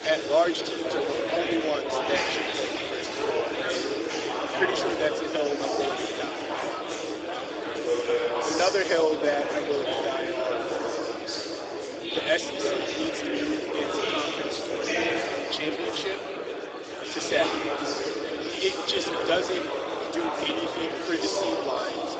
at large teams are the only ones that should play in the first four and I'm pretty sure that's a hill I'm willing to die on. Another hill that I'm willing to die on. The SEC needs to move its conference tournament championship To Saturday, it just doesn't do anything for the seed lines